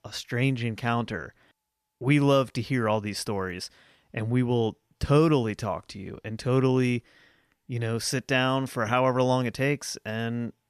a strange encounter we love to hear all these stories and we will totally talk to you and totally you know sit down for however long it takes and